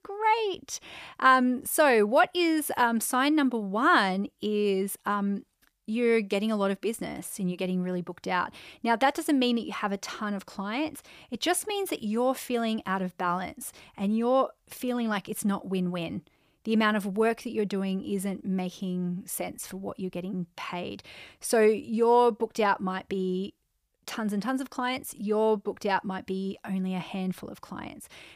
great. Um, so, what is um, sign number one is um, you're getting a lot of business and you're getting really booked out. Now, that doesn't mean that you have a ton of clients, it just means that you're feeling out of balance and you're feeling like it's not win win. The amount of work that you're doing isn't making sense for what you're getting paid. So, your booked out might be tons and tons of clients. Your booked out might be only a handful of clients.